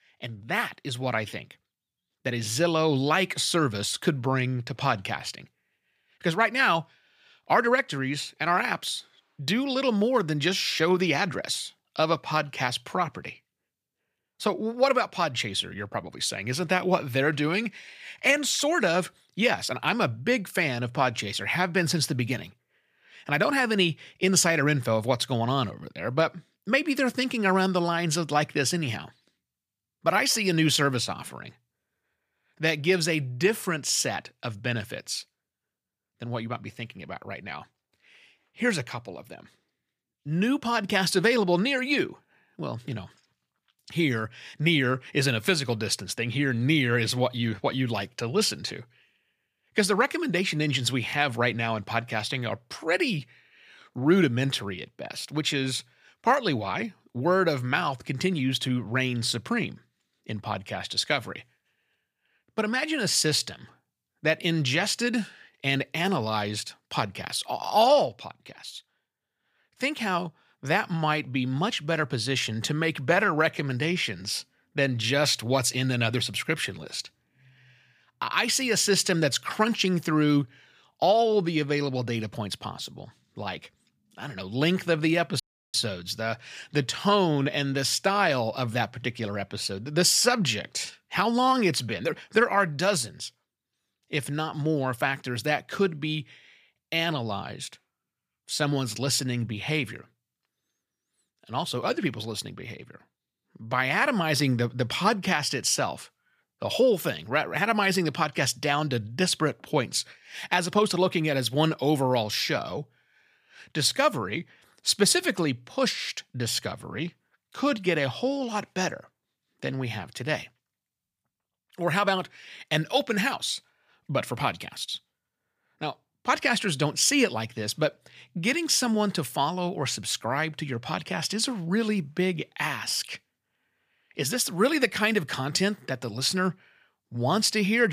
and that is what i think that a Zillow like service could bring to podcasting because right now our directories and our apps do little more than just show the address of a podcast property so what about podchaser you're probably saying isn't that what they're doing and sort of yes and i'm a big fan of podchaser have been since the beginning and i don't have any insight or info of what's going on over there but maybe they're thinking around the lines of like this anyhow but i see a new service offering that gives a different set of benefits than what you might be thinking about right now Here's a couple of them. New podcast available near you. Well, you know, here near isn't a physical distance thing. Here near is what you what you'd like to listen to. Because the recommendation engines we have right now in podcasting are pretty rudimentary at best, which is partly why word of mouth continues to reign supreme in podcast discovery. But imagine a system that ingested and analyzed podcasts, all podcasts. Think how that might be much better positioned to make better recommendations than just what's in another subscription list. I see a system that's crunching through all the available data points possible, like, I don't know, length of the episodes, the, the tone and the style of that particular episode, the subject, how long it's been. There, there are dozens. If not more factors that could be analyzed, someone's listening behavior and also other people's listening behavior. By atomizing the, the podcast itself, the whole thing, right atomizing the podcast down to disparate points, as opposed to looking at it as one overall show, discovery, specifically pushed discovery, could get a whole lot better than we have today. Or how about an open house? But for podcasts. Now, podcasters don't see it like this, but getting someone to follow or subscribe to your podcast is a really big ask. Is this really the kind of content that the listener wants to hear